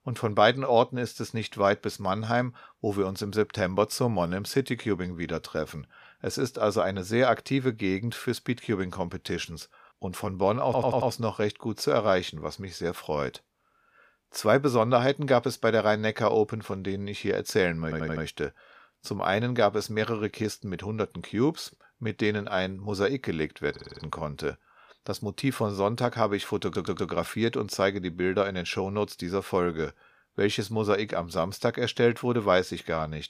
Und von beiden Orten ist es nicht weit bis Mannheim, wo wir uns im September zur monim City Cubing wieder treffen. Es ist also eine sehr aktive Gegend für Speedcubing Competitions und von Bonn aus noch recht gut zu erreichen, was mich sehr freut. Zwei Besonderheiten gab es bei der Rhein-neckar Open, von denen ich hier erzählen möchte. Zum einen gab es mehrere Kisten mit hunderten Cubes mit denen ein Mosaik gelegt werden konnte. Das Motiv von Sonntag habe ich fotografiert und zeige die Bilder in den Shownotes dieser Folge. Welches Mosaik am Samstag erstellt wurde, weiß ich gar